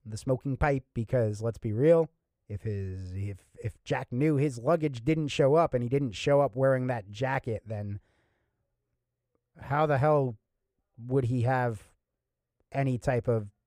the smoking pipe? Because let's be real, if his if if Jack knew his luggage didn't show up and he didn't show up wearing that jacket, then how the hell would he have any type of